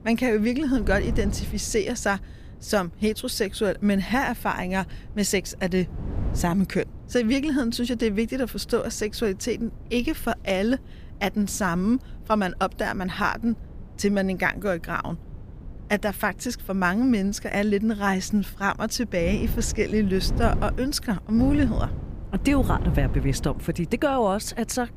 Man kan jo i virkeligheden godt identificere sig som heteroseksuel, men have erfaringer med sex af det samme køn. Så i virkeligheden synes jeg, det er vigtigt at forstå, at seksualiteten ikke for alle er den samme, fra man opdager, at man har den, til man engang går i graven at der faktisk for mange mennesker er lidt en rejsen frem og tilbage i forskellige lyster og ønsker og muligheder. Og det er jo rart at være bevidst om, fordi det gør jo også, at så,